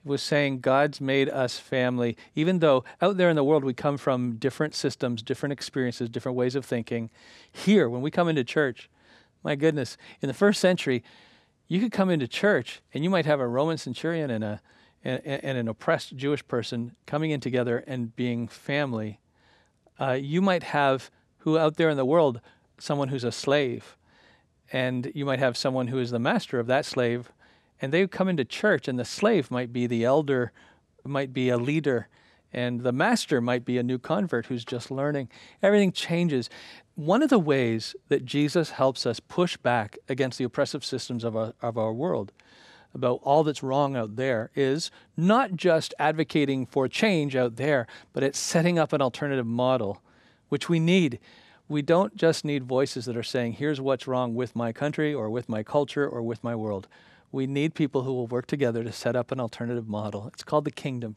It was saying, God's made us family, even though out there in the world we come from different systems, different experiences, different ways of thinking. Here, when we come into church, my goodness, in the first century, you could come into church and you might have a Roman centurion and, a, and, and an oppressed Jewish person coming in together and being family. Uh, you might have who out there in the world, someone who's a slave. And you might have someone who is the master of that slave, and they' would come into church and the slave might be the elder, might be a leader. And the master might be a new convert who's just learning. Everything changes. One of the ways that Jesus helps us push back against the oppressive systems of our, of our world about all that's wrong out there is not just advocating for change out there, but it's setting up an alternative model, which we need. We don't just need voices that are saying, here's what's wrong with my country or with my culture or with my world. We need people who will work together to set up an alternative model. It's called the kingdom.